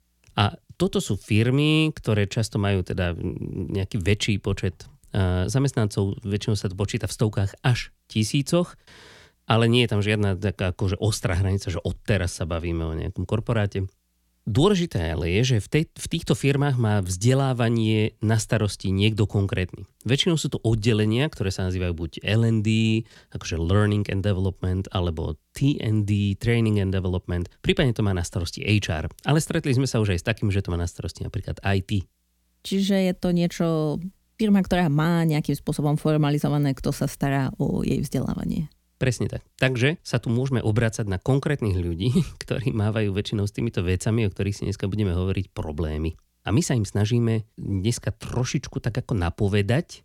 A toto sú firmy, ktoré často majú teda nejaký väčší počet zamestnancov, väčšinou sa to počíta v stovkách až tisícoch, ale nie je tam žiadna taká akože ostrá hranica, že odteraz sa bavíme o nejakom korporáte. Dôležité ale je, že v, tej, v týchto firmách má vzdelávanie na starosti niekto konkrétny. Väčšinou sú to oddelenia, ktoré sa nazývajú buď L&D, akože Learning and Development, alebo T&D, Training and Development. Prípadne to má na starosti HR, ale stretli sme sa už aj s takým, že to má na starosti napríklad IT. Čiže je to niečo firma, ktorá má nejakým spôsobom formalizované, kto sa stará o jej vzdelávanie? Presne tak. Takže sa tu môžeme obracať na konkrétnych ľudí, ktorí mávajú väčšinou s týmito vecami, o ktorých si dneska budeme hovoriť problémy. A my sa im snažíme dneska trošičku tak ako napovedať,